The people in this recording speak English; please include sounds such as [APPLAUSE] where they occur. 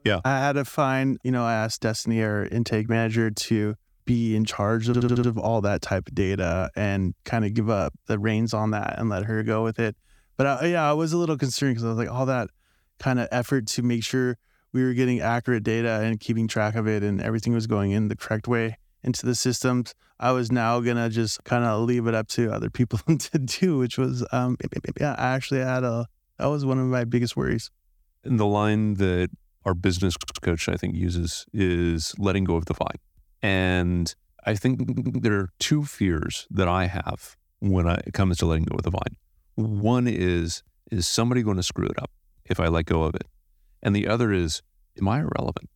Yeah. I had to find, you know, I asked Destiny, our intake manager to be in charge of all that type of data and kind of give up the reins on that and let her go with it. But I, yeah, I was a little concerned because I was like, all that kind of effort to make sure we were getting accurate data and keeping track of it and everything was going in the correct way into the systems. I was now gonna just kind of leave it up to other people [LAUGHS] to do, which was um, yeah, I actually had a that was one of my biggest worries. And the line that our business coach I think uses is letting go of the vine and. I think there are two fears that I have when I, it comes to letting go of the vine. One is, is somebody going to screw it up if I let go of it? And the other is, am I irrelevant?